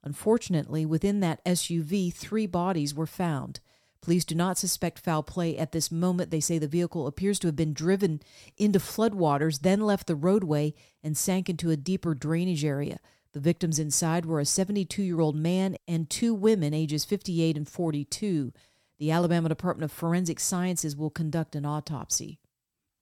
Unfortunately, within that SUV, three bodies were found. Police do not suspect foul play at this moment. They say the vehicle appears to have been driven into floodwaters, then left the roadway and sank into a deeper drainage area. The victims inside were a 72 year old man and two women, ages 58 and 42. The Alabama Department of Forensic Sciences will conduct an autopsy.